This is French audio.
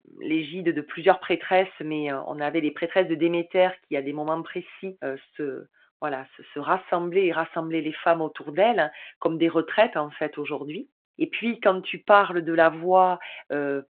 l'égide de plusieurs prêtresses. Mais euh, on avait les prêtresses de Déméter qui, à des moments précis, euh, se voilà se, se rassemblaient et rassemblaient les femmes autour d'elles hein, comme des retraites en fait aujourd'hui. Et puis quand tu parles de la voix euh,